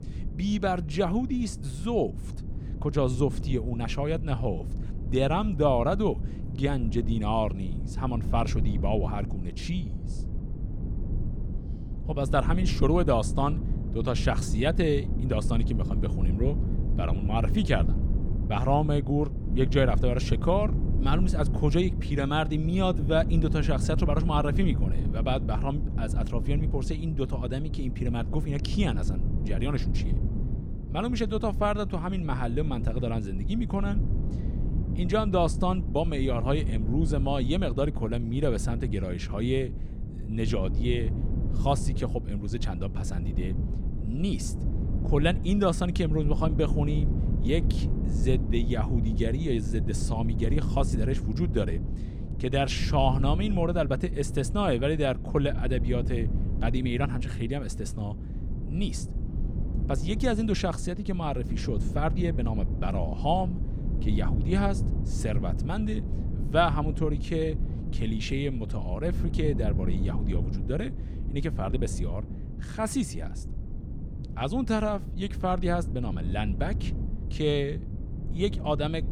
بی بر جهودی است زفت کجا زفتی او نشاید نهفت درم دارد و گنج دینار نیست همان فرش و دیبا و هر گونه چیز خب از در همین شروع داستان دوتا شخصیت این داستانی که میخوایم بخونیم رو برامون معرفی کردن بهرام گور یک جای رفته برای شکار معلوم میشه از کجا یک پیرمردی میاد و این دوتا شخصیت رو براش معرفی میکنه و بعد بهرام از اطرافیان میپرسه این دوتا آدمی که این پیرمرد گفت اینا کیان اصلا جریانشون چیه معلوم میشه دوتا فرد تو همین محله و منطقه دارن زندگی میکنن اینجا هم داستان با معیارهای امروز ما یه مقداری کلا میره به سمت گرایش های نجادی خاصی که خب امروز چندان پسندیده نیست کلا این داستانی که امروز میخوایم بخونیم یک ضد یهودیگری یا ضد سامیگری خاصی درش وجود داره که در شاهنامه این مورد البته استثناء ولی در کل ادبیات قدیم ایران همچنین خیلی هم استثنا نیست پس یکی از این دو شخصیتی که معرفی شد فردی به نام براهام که یهودی هست ثروتمند و همونطوری که کلیشه متعارفی که درباره یهودی ها وجود داره اینه که فرد بسیار خصیصی است. از اون طرف یک فردی هست به نام لنبک که یک آدم